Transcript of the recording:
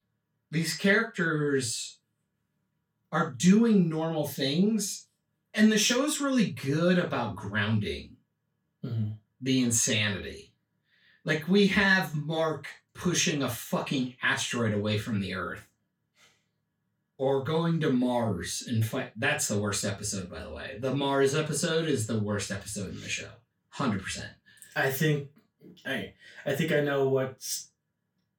these characters are doing normal things. And the show is really good about grounding mm-hmm. the insanity. Like, we have Mark pushing a fucking asteroid away from the Earth or going to Mars and fight. That's the worst episode, by the way. The Mars episode is the worst episode in the show. 100%. I think. I, I think I know what